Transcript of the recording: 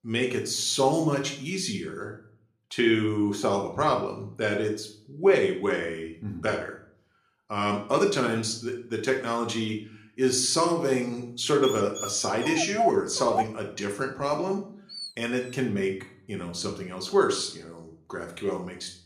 make it so much easier to solve a problem that it's way, way mm-hmm. better. Um, other times, the, the technology is solving sort of a, a side issue or it's solving a different problem and it can make You know something else worse. You know GraphQL makes